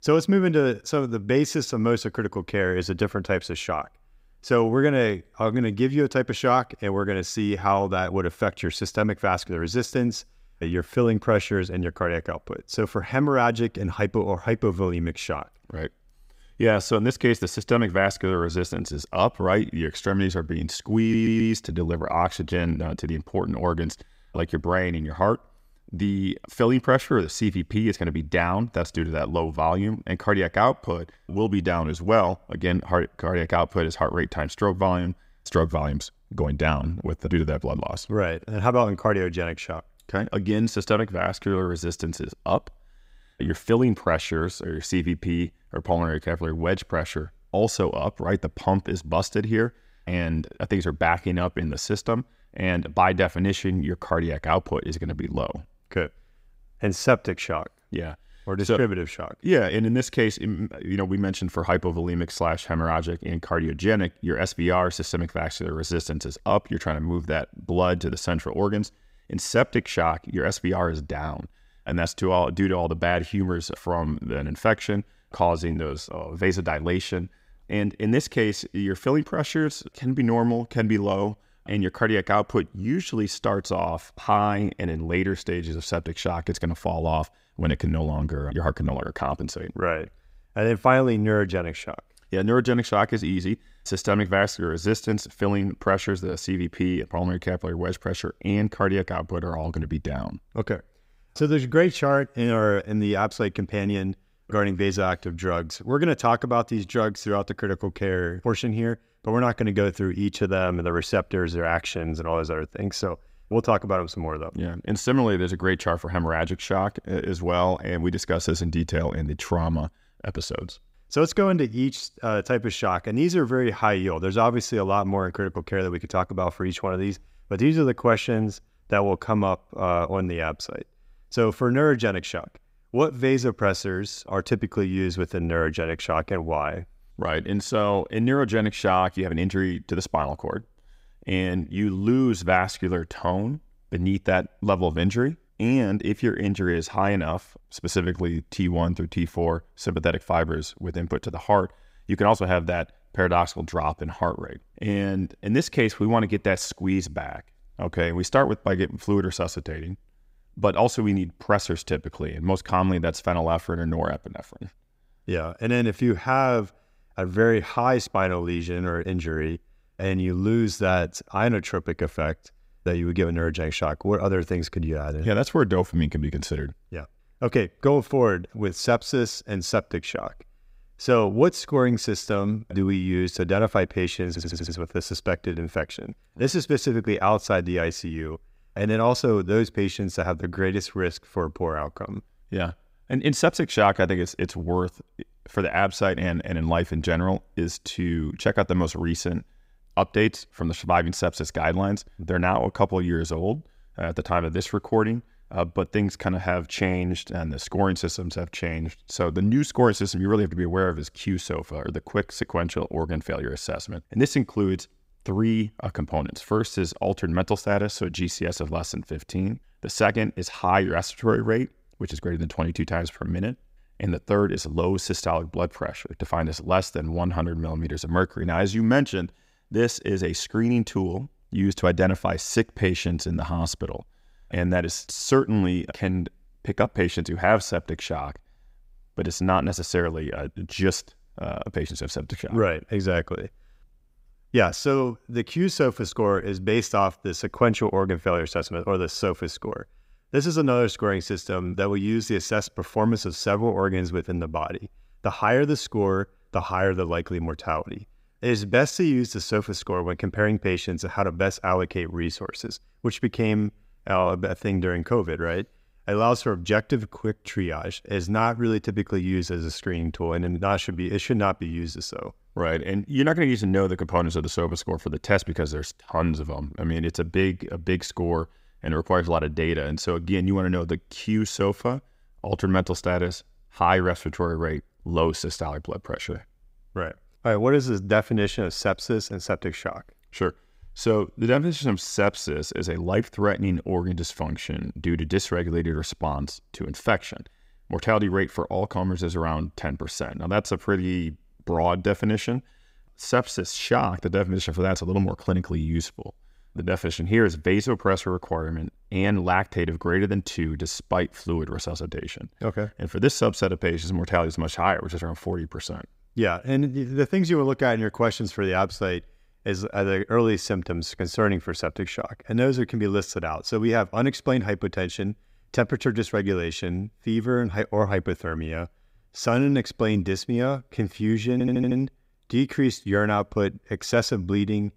so let's move into some of the basis of most of critical care is the different types of shock. So we're gonna I'm gonna give you a type of shock, and we're gonna see how that would affect your systemic vascular resistance, your filling pressures, and your cardiac output. So for hemorrhagic and hypo or hypovolemic shock, right. Yeah, so in this case the systemic vascular resistance is up, right? Your extremities are being squeezed to deliver oxygen uh, to the important organs like your brain and your heart. The filling pressure or the CVP is going to be down, that's due to that low volume and cardiac output will be down as well. Again, heart, cardiac output is heart rate times stroke volume. Stroke volumes going down with the, due to that blood loss. Right. And how about in cardiogenic shock? Okay? Again, systemic vascular resistance is up. Your filling pressures or your CVP or pulmonary capillary wedge pressure also up, right? The pump is busted here and things are backing up in the system. And by definition, your cardiac output is going to be low. Okay. And septic shock. Yeah. Or distributive so, shock. Yeah. And in this case, you know, we mentioned for hypovolemic slash hemorrhagic and cardiogenic, your SBR, systemic vascular resistance is up. You're trying to move that blood to the central organs. In septic shock, your SBR is down. And that's to all due to all the bad humors from an infection causing those uh, vasodilation and in this case your filling pressures can be normal can be low and your cardiac output usually starts off high and in later stages of septic shock it's going to fall off when it can no longer your heart can no longer compensate right and then finally neurogenic shock yeah neurogenic shock is easy systemic vascular resistance filling pressures the cvp the pulmonary capillary wedge pressure and cardiac output are all going to be down okay so there's a great chart in our in the Opsite companion Regarding vasoactive drugs, we're going to talk about these drugs throughout the critical care portion here, but we're not going to go through each of them and the receptors, their actions, and all those other things. So we'll talk about them some more, though. Yeah. And similarly, there's a great chart for hemorrhagic shock as well, and we discuss this in detail in the trauma episodes. So let's go into each uh, type of shock, and these are very high yield. There's obviously a lot more in critical care that we could talk about for each one of these, but these are the questions that will come up uh, on the app site. So for neurogenic shock. What vasopressors are typically used with a neurogenic shock and why? Right. And so, in neurogenic shock, you have an injury to the spinal cord and you lose vascular tone beneath that level of injury. And if your injury is high enough, specifically T1 through T4 sympathetic fibers with input to the heart, you can also have that paradoxical drop in heart rate. And in this case, we want to get that squeeze back. Okay. We start with by getting fluid resuscitating. But also we need pressors typically, and most commonly that's phenylephrine or norepinephrine. Yeah, and then if you have a very high spinal lesion or injury and you lose that inotropic effect that you would give a neurogenic shock, what other things could you add in? Yeah, that's where dopamine can be considered. Yeah. Okay, going forward with sepsis and septic shock. So what scoring system do we use to identify patients with a suspected infection? This is specifically outside the ICU. And then also those patients that have the greatest risk for a poor outcome. Yeah. And in septic shock, I think it's it's worth, for the ab site and, and in life in general, is to check out the most recent updates from the surviving sepsis guidelines. They're now a couple of years old uh, at the time of this recording, uh, but things kind of have changed and the scoring systems have changed. So the new scoring system you really have to be aware of is QSOFA, or the Quick Sequential Organ Failure Assessment. And this includes... Three components. First is altered mental status, so a GCS of less than 15. The second is high respiratory rate, which is greater than 22 times per minute. And the third is low systolic blood pressure, defined as less than 100 millimeters of mercury. Now, as you mentioned, this is a screening tool used to identify sick patients in the hospital. And that is certainly can pick up patients who have septic shock, but it's not necessarily uh, just uh, patients who have septic shock. Right, exactly. Yeah, so the QSOFA score is based off the sequential organ failure assessment or the SOFA score. This is another scoring system that will use the assessed performance of several organs within the body. The higher the score, the higher the likely mortality. It is best to use the SOFA score when comparing patients and how to best allocate resources, which became uh, a thing during COVID, right? It allows for objective, quick triage. It is not really typically used as a screening tool and it not should be, it should not be used as so. Right. And you're not going to need to know the components of the SOFA score for the test because there's tons of them. I mean, it's a big, a big score and it requires a lot of data. And so, again, you want to know the Q SOFA, altered mental status, high respiratory rate, low systolic blood pressure. Right. All right. What is the definition of sepsis and septic shock? Sure. So, the definition of sepsis is a life threatening organ dysfunction due to dysregulated response to infection. Mortality rate for all comers is around 10%. Now, that's a pretty Broad definition, sepsis shock. The definition for that is a little more clinically useful. The definition here is vasopressor requirement and lactate of greater than two despite fluid resuscitation. Okay, and for this subset of patients, mortality is much higher, which is around forty percent. Yeah, and the things you will look at in your questions for the op site is are the early symptoms concerning for septic shock, and those are, can be listed out. So we have unexplained hypotension, temperature dysregulation, fever and high, or hypothermia and explained dyspnea, confusion, decreased urine output, excessive bleeding,